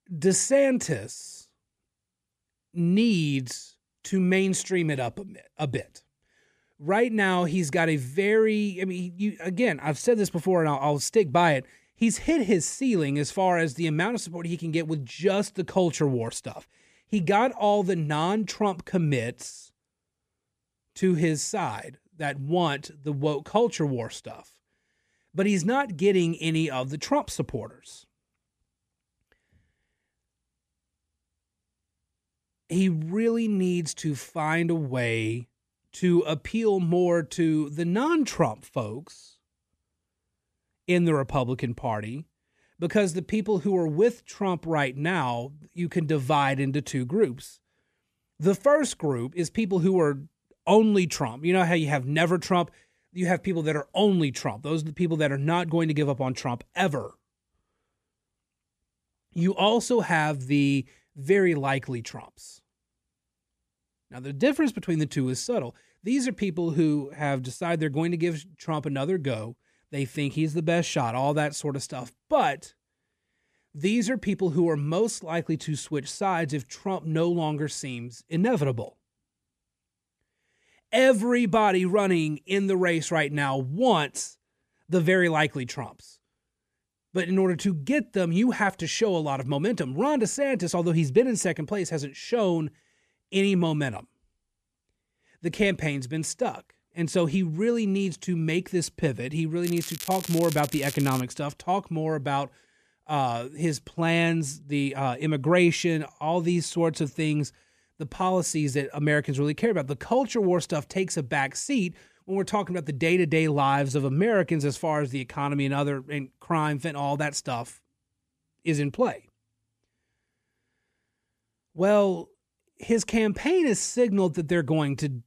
DeSantis needs to mainstream it up a bit. Right now, he's got a very, I mean, you, again, I've said this before and I'll, I'll stick by it. He's hit his ceiling as far as the amount of support he can get with just the culture war stuff. He got all the non Trump commits to his side that want the woke culture war stuff, but he's not getting any of the Trump supporters. He really needs to find a way to appeal more to the non Trump folks in the Republican Party because the people who are with Trump right now, you can divide into two groups. The first group is people who are only Trump. You know how you have never Trump? You have people that are only Trump. Those are the people that are not going to give up on Trump ever. You also have the very likely Trumps. Now, the difference between the two is subtle. These are people who have decided they're going to give Trump another go. They think he's the best shot, all that sort of stuff. But these are people who are most likely to switch sides if Trump no longer seems inevitable. Everybody running in the race right now wants the very likely Trumps. But in order to get them, you have to show a lot of momentum. Ron DeSantis, although he's been in second place, hasn't shown any momentum. The campaign's been stuck. And so he really needs to make this pivot. He really needs to talk more about the economic stuff, talk more about uh, his plans, the uh, immigration, all these sorts of things, the policies that Americans really care about. The culture war stuff takes a back seat when we're talking about the day-to-day lives of Americans as far as the economy and other and crime and all that stuff is in play. Well, his campaign has signaled that they're going to